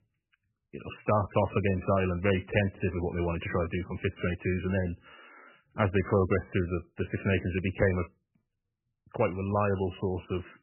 you know start off against Ireland very tentative with what they wanted to try to do from 50-22s and then as they progressed through the, the Six Nations it became a quite reliable source of,